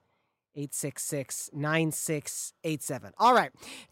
847-866-9687. All right.